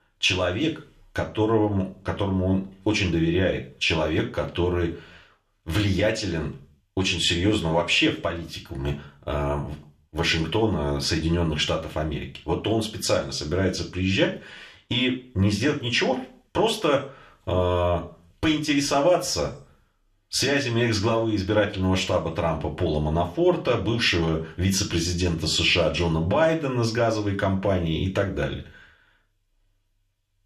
человек, которому, которому он очень доверяет, человек, который влиятелен очень серьезно вообще в политику Вашингтона Соединенных Штатов Америки вот он специально собирается приезжать и не сделать ничего просто поинтересоваться связями экс-главы избирательного штаба Трампа Пола МанаФорта бывшего вице-президента США Джона Байдена с газовой компанией и так далее